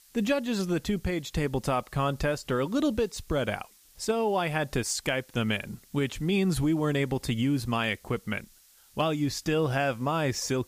The judges of the two-page tabletop contest are a little bit spread out, so I had to Skype them in, which means we weren't able to use my equipment. While you still have my